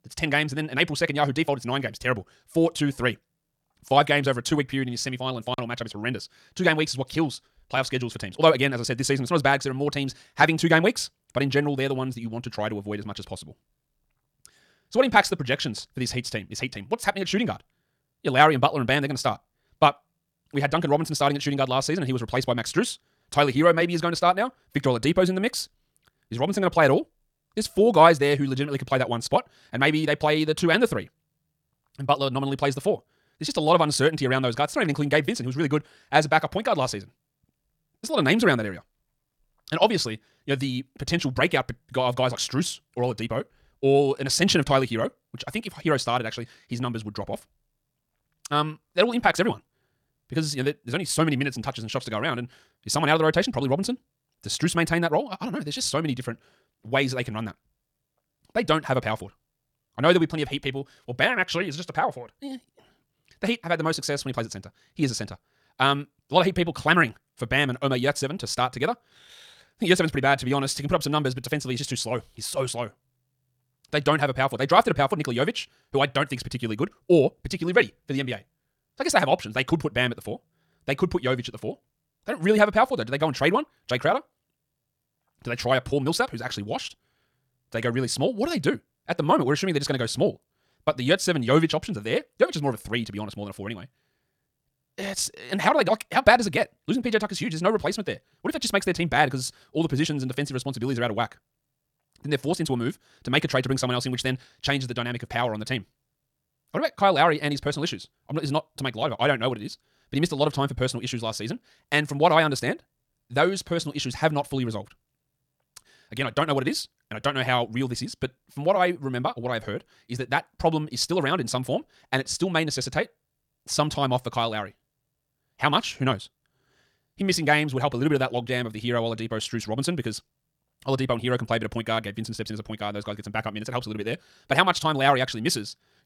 That's 10 games. And then an April 2nd Yahoo default, it's nine games. Terrible. 4-2-3. Five games over a two week period in your semifinal and final matchup is horrendous. Two game weeks is what kills. Playoff schedules for teams. Although, again, as I said, this season it's not as bad because there are more teams having two game weeks. But in general, they're the ones that you want to try to avoid as much as possible. So, what impacts the projections for this Heats team, this Heat team? What's happening at shooting guard? Yeah, Lowry and Butler and Bam, they're going to start. But we had Duncan Robinson starting at shooting guard last season, and he was replaced by Max Strus. Tyler Hero maybe is going to start now. Victor Oladipo's in the mix. Is Robinson going to play at all? There's four guys there who legitimately could play that one spot, and maybe they play the 2 and the 3 and Butler nominally plays the 4. There's just a lot of uncertainty around those guys. It's not even including Gabe Vincent who was really good as a backup point guard last season. There's a lot of names around that area. And obviously, you know the potential breakout of guys like Struess or all at Depot or an ascension of Tyler Hero, which I think if Hero started, actually his numbers would drop off. Um, that all impacts everyone because you know there's only so many minutes and touches and shots to go around. And is someone out of the rotation? Probably Robinson. Does Struess maintain that role? I don't know. There's just so many different ways that they can run that. They don't have a power forward. I know there'll be plenty of heat. People, well, Bam actually is just a power forward. Yeah. The Heat have had the most success when he plays at center. He is a center. Um, a lot of Heat people clamoring for Bam and Omer Yertseven to start together. I think Yurtseven's pretty bad to be honest. He can put up some numbers, but defensively he's just too slow. He's so slow. They don't have a power forward. They drafted a power forward, Nikola Jovic, who I don't think is particularly good or particularly ready for the NBA. So I guess they have options. They could put Bam at the four. They could put Jovic at the four. They don't really have a power four though. Do they go and trade one? Jay Crowder. Do they try a Paul Millsap who's actually washed? Do they go really small? What do they do? At the moment, we're assuming they're just going to go small. But the Yurt seven Jovic options are there. Jovic is more of a three, to be honest, more than a four anyway. It's and how do they go? Like, How bad does it get? Losing PJ Tuck is huge. There's no replacement there. What if that just makes their team bad because? All the positions and defensive responsibilities are out of whack. Then they're forced into a move to make a trade to bring someone else in, which then changes the dynamic of power on the team. What about Kyle Lowry and his personal issues? I'm not, this is not to make light of it. I don't know what it is, but he missed a lot of time for personal issues last season. And from what I understand, those personal issues have not fully resolved. Again, I don't know what it is, and I don't know how real this is, but from what I remember or what I have heard, is that that problem is still around in some form and it still may necessitate some time off for Kyle Lowry. How much? Who knows? Him missing games would help a little bit of that logjam of the hero Oladipo, Struce Robinson because Oladipo and hero can play a bit of point guard. Gabe Vincent steps in as a point guard and those guys get some backup minutes. That helps a little bit there. But how much time Lowry actually misses?